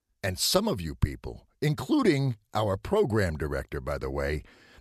And some of you people, including our program director, by the way,